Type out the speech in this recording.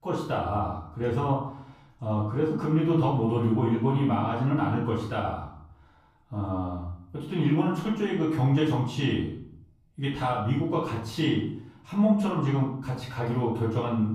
것이다. 그래서, 어, 그래서 금리도 더못 올리고 일본이 망하지는 않을 것이다. 어, 어쨌든 일본은 철저히 그 경제 정치, 이게 다 미국과 같이 한 몸처럼 지금 같이 가기로 결정한